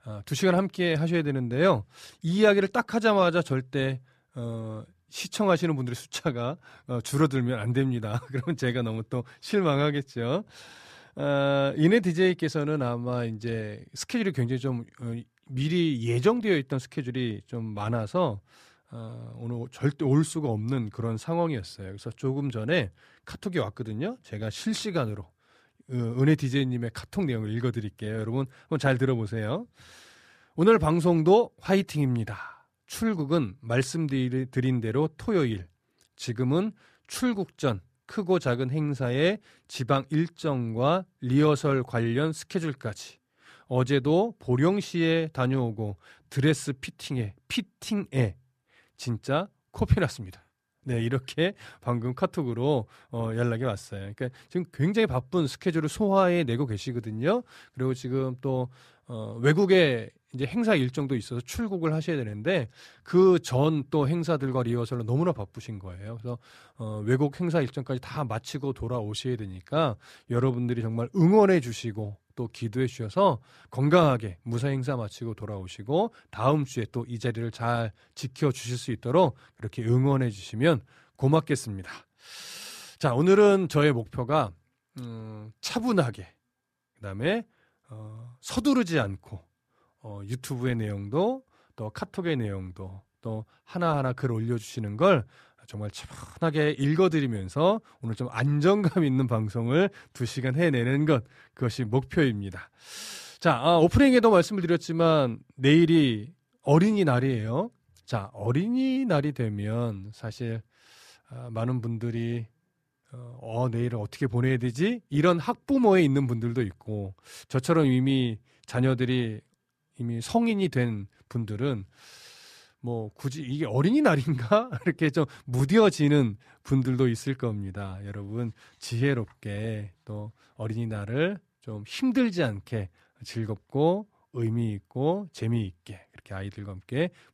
두 시간 함께 하셔야 되는데요 이 이야기를 딱 하자마자 절대 어 시청하시는 분들의 숫자가 어, 줄어들면 안됩니다 그러면 제가 너무 또 실망하겠죠 어, 이디 DJ께서는 아마 이제 스케줄이 굉장히 좀 어, 미리 예정되어 있던 스케줄이 좀 많아서 어, 오늘 절대 올 수가 없는 그런 상황이었어요. 그래서 조금 전에 카톡이 왔거든요. 제가 실시간으로 어, 은혜 DJ님의 카톡 내용을 읽어 드릴게요. 여러분, 한번 잘 들어 보세요. 오늘 방송도 화이팅입니다. 출국은 말씀드린 대로 토요일. 지금은 출국 전 크고 작은 행사에 지방 일정과 리허설 관련 스케줄까지 어제도 보령시에 다녀오고 드레스 피팅에 피팅에 진짜 코피 났습니다. 네 이렇게 방금 카톡으로 어 연락이 왔어요 그니까 지금 굉장히 바쁜 스케줄을 소화해 내고 계시거든요 그리고 지금 또어 외국에 이제 행사 일정도 있어서 출국을 하셔야 되는데 그전또 행사들과 리허설로 너무나 바쁘신 거예요 그래서 어 외국 행사 일정까지 다 마치고 돌아오셔야 되니까 여러분들이 정말 응원해 주시고 또 기도해 주셔서 건강하게 무사행사 마치고 돌아오시고 다음 주에 또이 자리를 잘 지켜 주실 수 있도록 그렇게 응원해 주시면 고맙겠습니다. 자, 오늘은 저의 목표가 음, 차분하게 그다음에 어, 서두르지 않고 어, 유튜브의 내용도 또 카톡의 내용도 또 하나하나 글 올려 주시는 걸 정말 편하게 읽어드리면서 오늘 좀 안정감 있는 방송을 두 시간 해내는 것, 그것이 목표입니다. 자, 아, 오프닝에도 말씀을 드렸지만 내일이 어린이날이에요. 자, 어린이날이 되면 사실 많은 분들이, 어, 내일을 어떻게 보내야 되지? 이런 학부모에 있는 분들도 있고, 저처럼 이미 자녀들이 이미 성인이 된 분들은 뭐, 굳이 이게 어린이날인가? 이렇게 좀 무뎌지는 분들도 있을 겁니다. 여러분, 지혜롭게 또 어린이날을 좀 힘들지 않게 즐겁고, 의미 있고, 재미있게, 이렇게 아이들과 함께